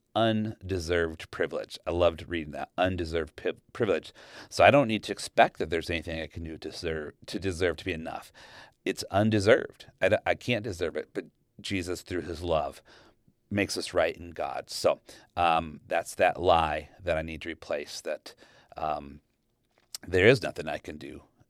undeserved privilege I loved reading that undeserved privilege so I don't need to expect that there's anything I can do to deserve to deserve to be enough it's undeserved I, I can't deserve it but Jesus through His love makes us right in God. So um, that's that lie that I need to replace. That um, there is nothing I can do,